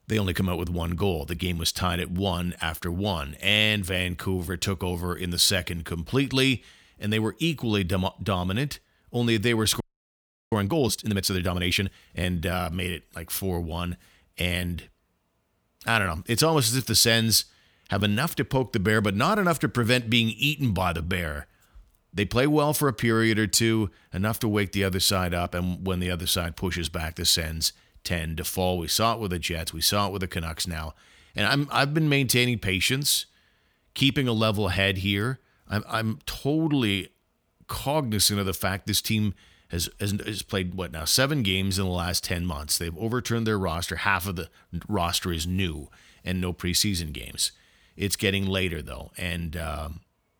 they only come out with one goal the game was tied at one after one and vancouver took over in the second completely and they were equally dom- dominant only they were scoring goals in the midst of their domination and uh, made it like four one and i don't know it's almost as if the sens have enough to poke the bear but not enough to prevent being eaten by the bear they play well for a period or two enough to wake the other side up and when the other side pushes back the sens ten to fall. We saw it with the Jets. We saw it with the Canucks. Now, and I'm I've been maintaining patience, keeping a level head here. I'm I'm totally cognizant of the fact this team has, has has played what now seven games in the last ten months. They've overturned their roster. Half of the roster is new, and no preseason games. It's getting later though, and um,